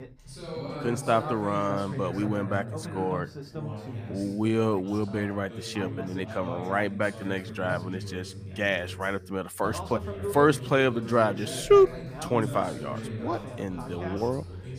we couldn't stop the run but we went back and scored we'll we'll barely right the ship and then they come right back the next drive and it's just gash right up the middle first play first play of the drive just shoot 25 yards what in the world